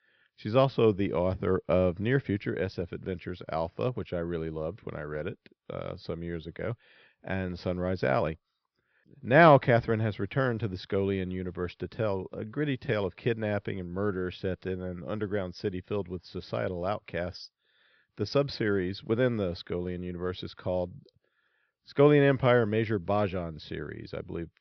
She's also the author of Near Future SF Adventures Alpha, which I really loved when I read it uh, some years ago, and Sunrise Alley. Now, Catherine has returned to the Scolian universe to tell a gritty tale of kidnapping and murder set in an underground city filled with societal outcasts. The sub series within the Scolian universe is called Scolian Empire Major Bajan Series, I believe.